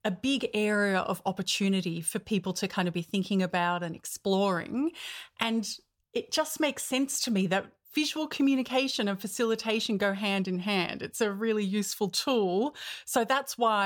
a big area of opportunity for people to kind of be thinking about and exploring. And it just makes sense to me that visual communication and facilitation go hand in hand. It's a really useful tool. So that's